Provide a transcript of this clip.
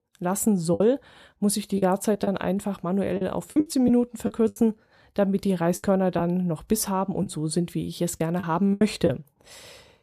lassen soll, muss ich die Garzeit dann einfach manuell auf 15 Minuten verkürzen, damit die Reiskörner dann noch Biss haben und so sind, wie ich es gerne haben möchte.